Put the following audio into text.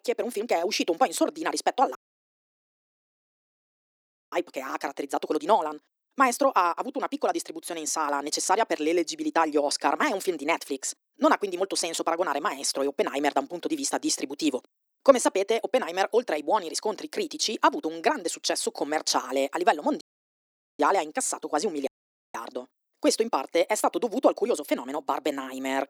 per un film che è uscito un po' in sordina rispetto all'hype che ha caratterizzato quello di Nolan. Maestro ha avuto una piccola distribuzione in sala, necessaria per l'eleggibilità agli Oscar, ma è un film di Netflix. Non ha quindi molto senso paragonare Maestro e Oppenheimer da un punto di vista distributivo. Come sapete, Oppenheimer, oltre ai buoni riscontri critici, ha avuto un grande successo commerciale. A livello mondiale ha incassato quasi un miliardo. Questo in parte è stato dovuto al curioso fenomeno Barbenheimer,